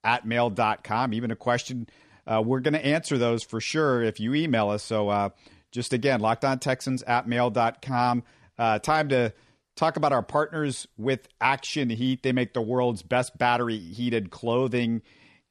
at mail even a question uh we're gonna answer those for sure if you email us so uh. Just again, Texans at mail.com. Uh, time to talk about our partners with Action Heat. They make the world's best battery heated clothing.